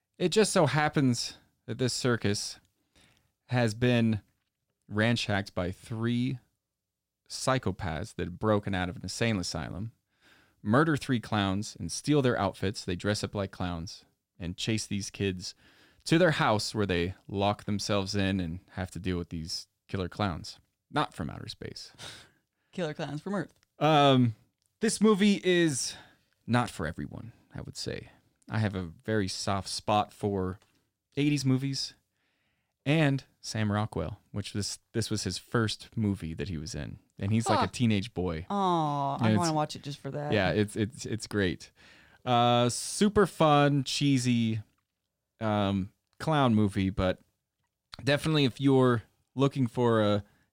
it just so happens that this circus has been ranch hacked by three psychopaths that have broken out of an insane asylum, murder three clowns and steal their outfits. They dress up like clowns and chase these kids to their house where they lock themselves in and have to deal with these killer clowns. Not from outer space, killer clowns from Earth um this movie is not for everyone i would say i have a very soft spot for 80s movies and sam rockwell which this this was his first movie that he was in and he's oh. like a teenage boy oh i want to watch it just for that yeah it's it's it's great uh super fun cheesy um clown movie but definitely if you're looking for a